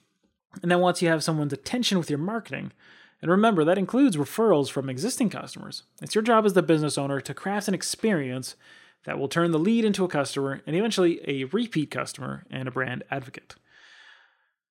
And then, once you have someone's attention with your marketing, and remember that includes referrals from existing customers, it's your job as the business owner to craft an experience that will turn the lead into a customer and eventually a repeat customer and a brand advocate.